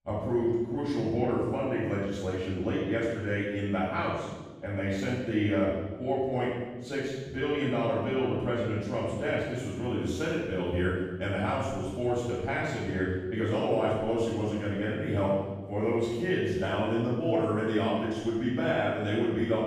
Approved crucial border funding legislation late yesterday in the House, and they sent the uh, $4.6 billion bill to President Trump's desk. This was really the Senate bill here, and the House was forced to pass it here because otherwise Pelosi wasn't going to get any help for those kids down in the border, and the optics would be bad, and they would be the